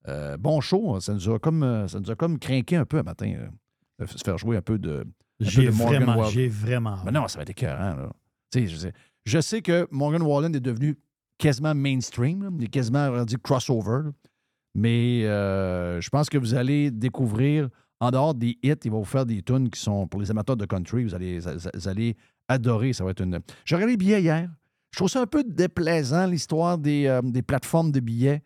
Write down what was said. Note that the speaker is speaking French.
euh, bon show. Ça nous a comme, comme craqué un peu un matin, euh, se faire jouer un peu de. Un j'ai, peu de Morgan vraiment, j'ai vraiment. Mais non, ça va être écœurant. Je sais, je sais que Morgan Wallen est devenu quasiment mainstream, il est quasiment on dit, crossover, mais euh, je pense que vous allez découvrir. En dehors des hits, ils vont vous faire des tunes qui sont pour les amateurs de country. Vous allez, vous allez adorer. Ça va être une. J'aurais les billets hier. Je trouve ça un peu déplaisant, l'histoire des, euh, des plateformes de billets.